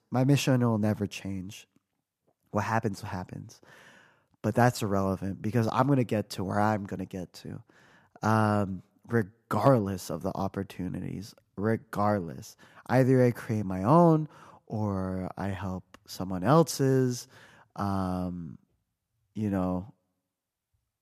my mission will never change. What happens, what happens. But that's irrelevant because I'm going to get to where I'm going to get to, um, regardless of the opportunities regardless either i create my own or i help someone else's um you know